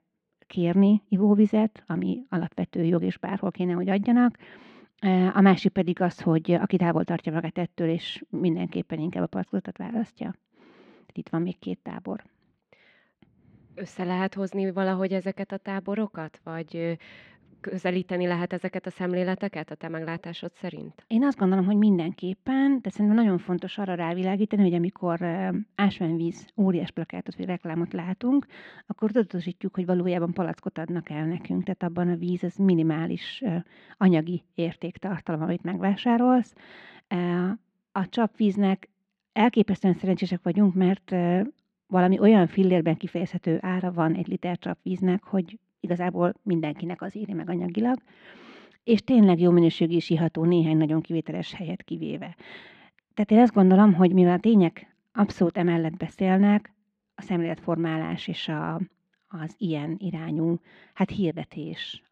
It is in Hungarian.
kérni ivóvizet, ami alapvető jog, és bárhol kéne, hogy adjanak. A másik pedig az, hogy aki távol tartja magát ettől, és mindenképpen inkább a parkolatot választja. Itt van még két tábor. Össze lehet hozni valahogy ezeket a táborokat? Vagy, közelíteni lehet ezeket a szemléleteket a te meglátásod szerint? Én azt gondolom, hogy mindenképpen, de szerintem nagyon fontos arra rávilágítani, hogy amikor uh, ásványvíz óriás plakátot vagy reklámot látunk, akkor tudatosítjuk, hogy valójában palackot adnak el nekünk. Tehát abban a víz az minimális uh, anyagi értéktartalom, amit megvásárolsz. Uh, a csapvíznek elképesztően szerencsések vagyunk, mert uh, valami olyan fillérben kifejezhető ára van egy liter csapvíznek, hogy Igazából mindenkinek az éri meg anyagilag, és tényleg jó minőségű is iható néhány nagyon kivételes helyet kivéve. Tehát én azt gondolom, hogy mivel a tények abszolút emellett beszélnek a szemléletformálás és a az ilyen irányú hát hirdetés.